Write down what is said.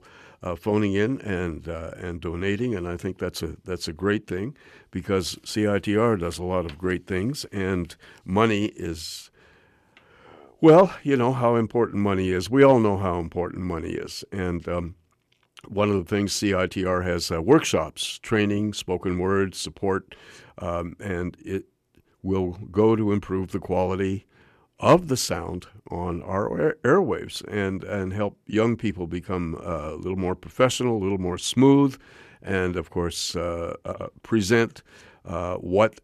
Uh, phoning in and uh, and donating, and I think that's a that's a great thing, because CITR does a lot of great things, and money is. Well, you know how important money is. We all know how important money is, and um, one of the things CITR has uh, workshops, training, spoken word support, um, and it will go to improve the quality. Of the sound on our air- airwaves and, and help young people become uh, a little more professional, a little more smooth, and of course, uh, uh, present uh, what